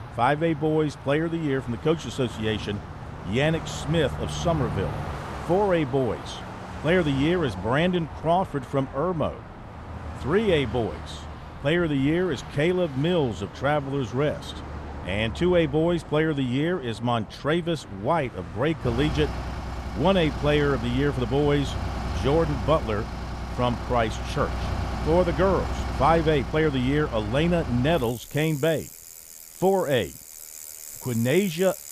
5A Boys Player of the Year from the Coach Association, Yannick Smith of Somerville. 4A Boys Player of the Year is Brandon Crawford from Irmo. 3A Boys Player of the Year is Caleb Mills of Travelers Rest. And 2A Boys Player of the Year is Montravis White of Gray Collegiate. 1A Player of the Year for the Boys, Jordan Butler from Christ Church. For the girls, five A, Player of the Year, Elena Nettles, Kane Bay, four A. Quinasia